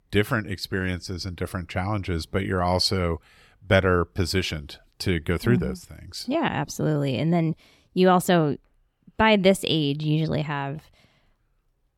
different experiences and different challenges, but you're also better positioned to go through mm-hmm. those things. Yeah, absolutely. And then you also by this age you usually have